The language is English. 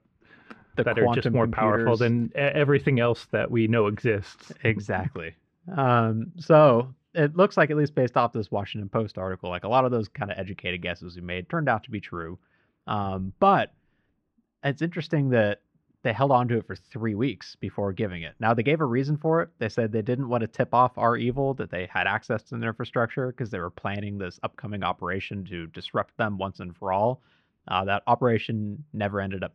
the that quantum are just more computers. powerful than everything else that we know exists. Exactly. Um, so it looks like at least based off this Washington Post article, like a lot of those kind of educated guesses we made turned out to be true. Um, but it's interesting that they held on to it for three weeks before giving it. Now they gave a reason for it. They said they didn't want to tip off our evil that they had access to their infrastructure because they were planning this upcoming operation to disrupt them once and for all. Uh, that operation never ended up